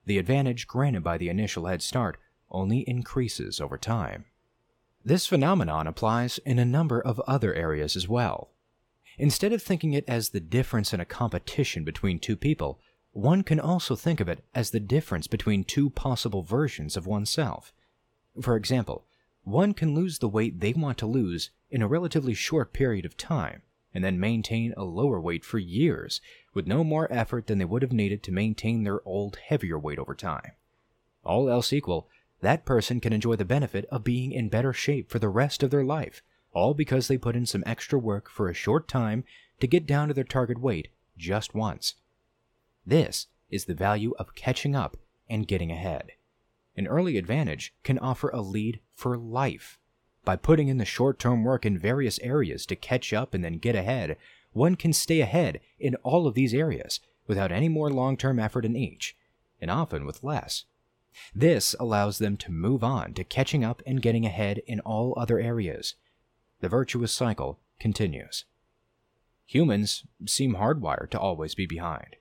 the advantage granted by the initial head start only increases over time. This phenomenon applies in a number of other areas as well. Instead of thinking it as the difference in a competition between two people, one can also think of it as the difference between two possible versions of oneself. For example, one can lose the weight they want to lose in a relatively short period of time and then maintain a lower weight for years with no more effort than they would have needed to maintain their old heavier weight over time. All else equal, that person can enjoy the benefit of being in better shape for the rest of their life, all because they put in some extra work for a short time to get down to their target weight just once. This is the value of catching up and getting ahead. An early advantage can offer a lead for life. By putting in the short term work in various areas to catch up and then get ahead, one can stay ahead in all of these areas without any more long term effort in each, and often with less this allows them to move on to catching up and getting ahead in all other areas. the virtuous cycle continues. humans seem hardwired to always be behind.